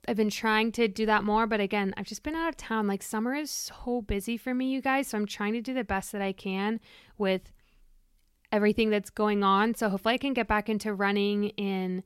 I've been trying to do that more. But again, I've just been out of town. Like summer is so busy for me, you guys. So I'm trying to do the best that I can with. Everything that's going on. So, hopefully, I can get back into running and